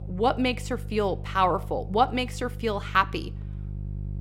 What makes her feel powerful? What makes her feel happy?